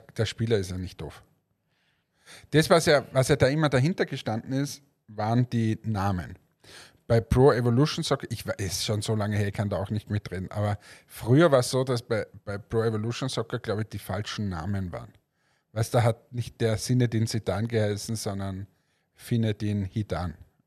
der Spieler ist ja nicht doof. Das, was ja, was ja da immer dahinter gestanden ist, waren die Namen. Bei Pro Evolution Soccer, ich weiß schon so lange her, ich kann da auch nicht mitreden. Aber früher war es so, dass bei, bei Pro Evolution Soccer, glaube ich, die falschen Namen waren. Weil da hat nicht der Sinedin Zidane geheißen, sondern Finedin Hidan.